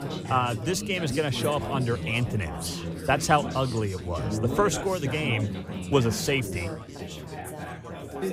this game is going to show up under antonyms that's how ugly it was the first score of the game was a safety